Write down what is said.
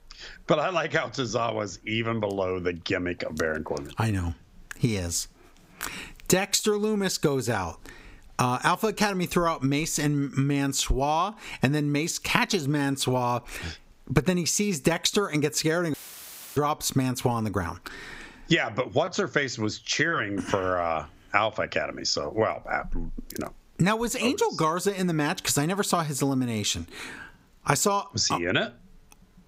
But I like how Tazawa's was even below the gimmick of Baron Corbin. I know. He is. Dexter Loomis goes out. Uh, Alpha Academy throw out Mace and mansua And then Mace catches mansua But then he sees Dexter and gets scared and drops mansua on the ground. Yeah, but What's-Her-Face was cheering for uh, Alpha Academy. So, well, you know. Now, was Angel Garza in the match? Because I never saw his elimination. I saw. Was he in uh, it?